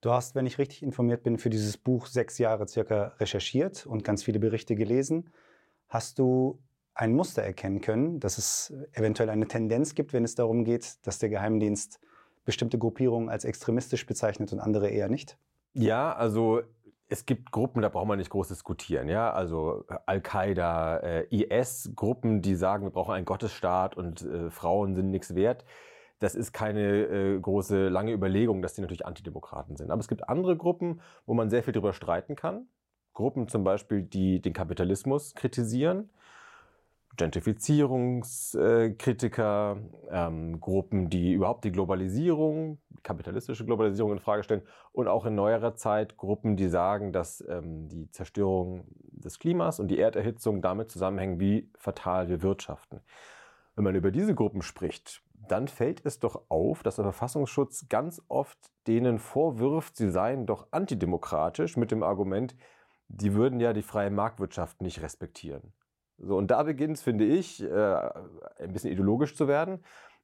Du hast, wenn ich richtig informiert bin, für dieses Buch sechs Jahre circa recherchiert und ganz viele Berichte gelesen. Hast du ein Muster erkennen können, dass es eventuell eine Tendenz gibt, wenn es darum geht, dass der Geheimdienst bestimmte Gruppierungen als extremistisch bezeichnet und andere eher nicht? Ja, also. Es gibt Gruppen, da braucht man nicht groß diskutieren, ja. Also Al-Qaida-IS-Gruppen, äh, die sagen, wir brauchen einen Gottesstaat und äh, Frauen sind nichts wert. Das ist keine äh, große, lange Überlegung, dass die natürlich Antidemokraten sind. Aber es gibt andere Gruppen, wo man sehr viel darüber streiten kann. Gruppen zum Beispiel, die den Kapitalismus kritisieren. Gentrifizierungskritiker, ähm, Gruppen, die überhaupt die Globalisierung, die kapitalistische Globalisierung in Frage stellen, und auch in neuerer Zeit Gruppen, die sagen, dass ähm, die Zerstörung des Klimas und die Erderhitzung damit zusammenhängen, wie fatal wir wirtschaften. Wenn man über diese Gruppen spricht, dann fällt es doch auf, dass der Verfassungsschutz ganz oft denen vorwirft, sie seien doch antidemokratisch, mit dem Argument, die würden ja die freie Marktwirtschaft nicht respektieren. So und da beginnt's, finde ich, äh, ein bisschen ideologisch zu werden.